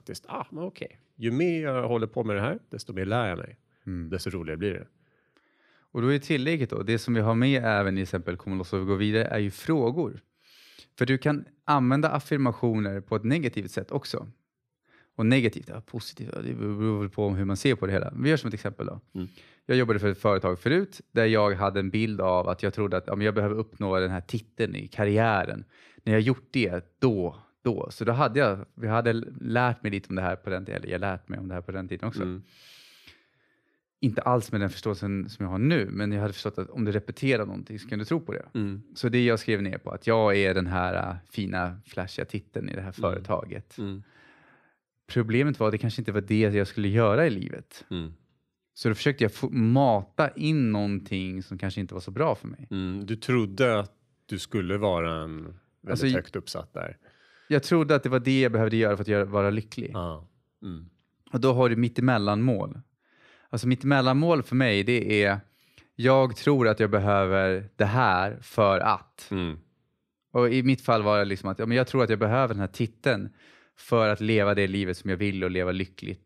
Ah, okej. Okay, ju mer jag håller på med det här, desto mer lär jag mig. Mm. Desto roligare blir det. Och Då är tillägget, det som vi har med även i exempel, Kom och låt oss gå vidare, är ju frågor. För du kan använda affirmationer på ett negativt sätt också. Och negativt, det är positivt, det beror på hur man ser på det hela. Vi gör som ett exempel. då. Mm. Jag jobbade för ett företag förut där jag hade en bild av att jag trodde att om jag behövde uppnå den här titeln i karriären. När jag gjort det, då, då. Så då hade jag, jag hade lärt mig lite om det här på den tiden. Eller jag lärt mig om det här på den tiden också. Mm. Inte alls med den förståelsen som jag har nu, men jag hade förstått att om du repeterar någonting så kan du tro på det. Mm. Så det jag skrev ner på, att jag är den här äh, fina flashiga titeln i det här mm. företaget. Mm. Problemet var att det kanske inte var det jag skulle göra i livet. Mm. Så då försökte jag f- mata in någonting som kanske inte var så bra för mig. Mm. Du trodde att du skulle vara en väldigt alltså, högt uppsatt där? Jag trodde att det var det jag behövde göra för att vara lycklig. Mm. Mm. Och Då har du mitt emellanmål. Alltså mitt mål för mig det är jag tror att jag behöver det här för att. Mm. Och I mitt fall var det liksom att jag tror att jag behöver den här titeln för att leva det livet som jag vill och leva lyckligt.